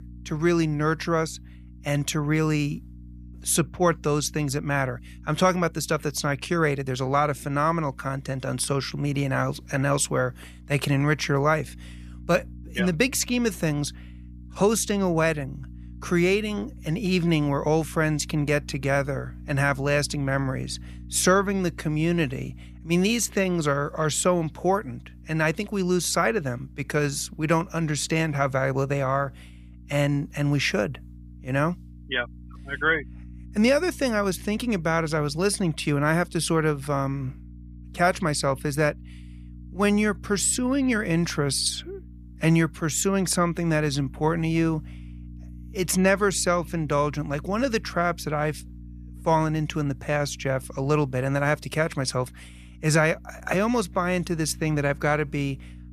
to really nurture us and to really support those things that matter. I'm talking about the stuff that's not curated. There's a lot of phenomenal content on social media and and elsewhere that can enrich your life. But in yeah. the big scheme of things, hosting a wedding, creating an evening where old friends can get together and have lasting memories, serving the community. I mean, these things are are so important and I think we lose sight of them because we don't understand how valuable they are and and we should, you know? Yeah. I agree. And the other thing I was thinking about as I was listening to you, and I have to sort of um, catch myself, is that when you're pursuing your interests and you're pursuing something that is important to you, it's never self indulgent. Like one of the traps that I've fallen into in the past, Jeff, a little bit, and then I have to catch myself, is I, I almost buy into this thing that I've got to be